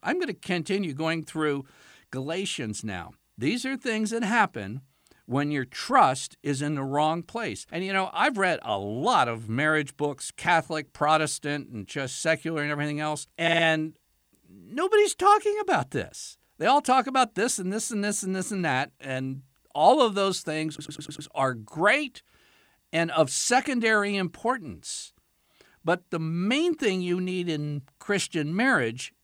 I'm going to continue going through Galatians now. These are things that happen when your trust is in the wrong place. And, you know, I've read a lot of marriage books Catholic, Protestant, and just secular and everything else and nobody's talking about this. They all talk about this and this and this and this and that, and all of those things are great and of secondary importance. But the main thing you need in Christian marriage